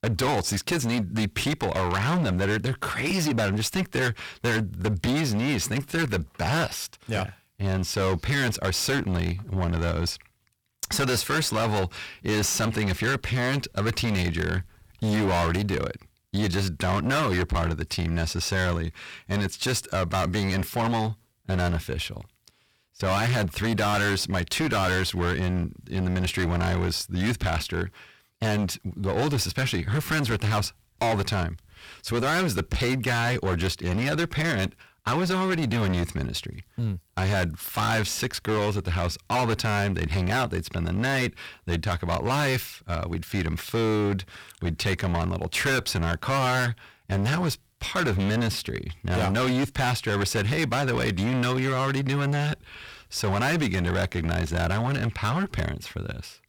Adults. These kids need the people around them that are—they're crazy about them. Just think they're—they're they're the bees knees. Think they're the best. Yeah. And so parents are certainly one of those. So this first level is something. If you're a parent of a teenager, you already do it. You just don't know you're part of the team necessarily, and it's just about being informal and unofficial. So I had three daughters. My two daughters were in in the ministry when I was the youth pastor. And the oldest, especially, her friends were at the house all the time. So whether I was the paid guy or just any other parent, I was already doing youth ministry. Mm. I had five, six girls at the house all the time. They'd hang out, they'd spend the night, they'd talk about life, uh, we'd feed them food, we'd take them on little trips in our car, and that was part of ministry. Now yeah. no youth pastor ever said, "Hey, by the way, do you know you're already doing that?" So when I begin to recognize that, I want to empower parents for this,